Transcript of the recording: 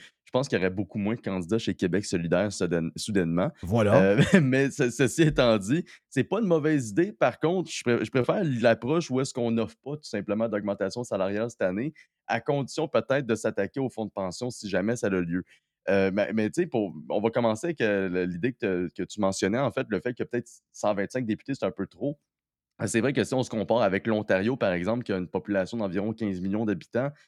Je pense qu'il y aurait beaucoup moins de candidats chez Québec solidaire soudain- soudainement. Voilà. Euh, mais ce, ceci étant dit, c'est pas une mauvaise idée. Par contre, je, pré- je préfère l'approche où est-ce qu'on n'offre pas tout simplement d'augmentation salariale cette année à condition peut-être de s'attaquer au fonds de pension si jamais ça a lieu. Euh, mais mais tu sais, on va commencer avec l'idée que, te, que tu mentionnais, en fait, le fait que peut-être 125 députés, c'est un peu trop. C'est vrai que si on se compare avec l'Ontario, par exemple, qui a une population d'environ 15 millions d'habitants